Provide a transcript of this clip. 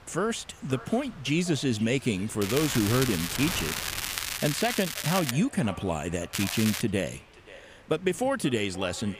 First, the point Jesus is making for those who heard him teach it. And second, how you can apply that teaching today. But before today's lesson,